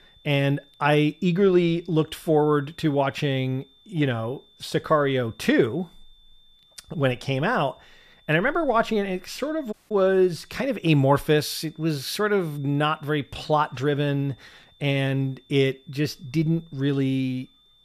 And I eagerly looked forward to watching, you know, Sicario 2 when it came out. And I remember watching it, and it sort of was kind of amorphous. It was sort of not very plot-driven. And it just didn't really